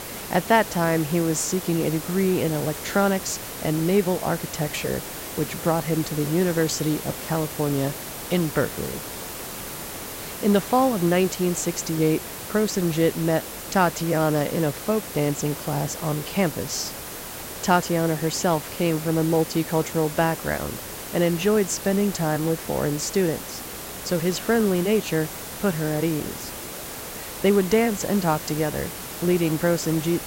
At that time, he was seeking a degree in electronics and naval architecture, which brought him to the University of California in Berkeley. In the fall of 1968, Prosanjit met Tatiana in a folk dancing class on campus. Tatiana herself came from a multicultural background and enjoyed spending time with foreign students, so his friendly nature put her at ease. They would dance and talk together, leading Prosinjit